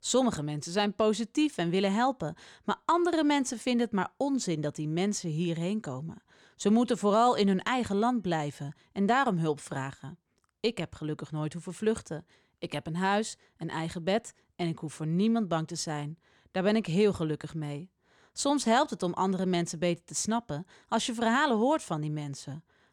Sommige mensen zijn positief en willen helpen, maar andere mensen vinden het maar onzin dat die mensen hierheen komen. Ze moeten vooral in hun eigen land blijven en daarom hulp vragen. Ik heb gelukkig nooit hoeven vluchten. Ik heb een huis, een eigen bed en ik hoef voor niemand bang te zijn. Daar ben ik heel gelukkig mee. Soms helpt het om andere mensen beter te snappen als je verhalen hoort van die mensen.